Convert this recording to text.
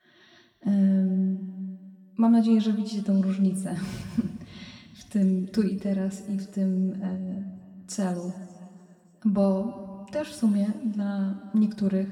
Mam nadzieję, że widzicie tą różnicę w tym tu i teraz i w tym celu, bo. Też w sumie dla